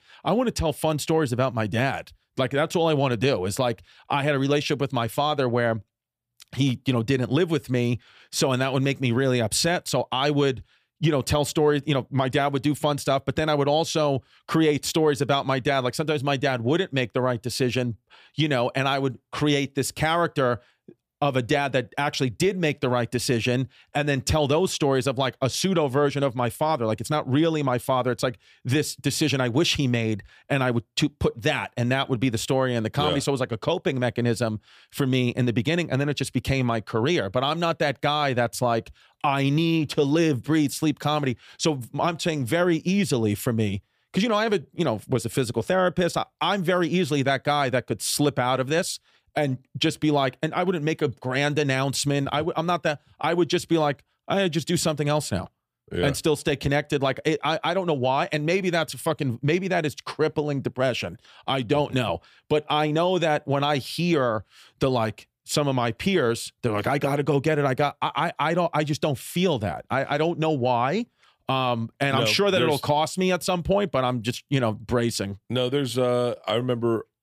I want to tell fun stories about my dad like that's all i want to do is like i had a relationship with my father where he you know didn't live with me so and that would make me really upset so i would you know tell stories you know my dad would do fun stuff but then i would also create stories about my dad like sometimes my dad wouldn't make the right decision you know and i would create this character of a dad that actually did make the right decision and then tell those stories of like a pseudo version of my father like it's not really my father it's like this decision I wish he made and I would to put that and that would be the story and the comedy yeah. so it was like a coping mechanism for me in the beginning and then it just became my career but I'm not that guy that's like I need to live breathe sleep comedy so I'm saying very easily for me cuz you know I have a you know was a physical therapist I, I'm very easily that guy that could slip out of this and just be like and i wouldn't make a grand announcement i would i'm not that i would just be like i had just do something else now yeah. and still stay connected like it, I, I don't know why and maybe that's a fucking maybe that is crippling depression i don't know but i know that when i hear the like some of my peers they're like i gotta go get it i got i i, I don't i just don't feel that i, I don't know why um and no, i'm sure that it'll cost me at some point but i'm just you know bracing no there's uh i remember